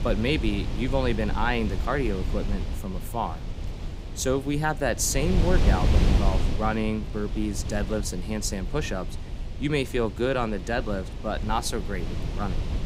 But maybe you've only been eyeing the cardio equipment from afar. So if we have that same workout that involves running, burpees, deadlifts, and handstand push-ups, you may feel good on the deadlift, but not so great with the running.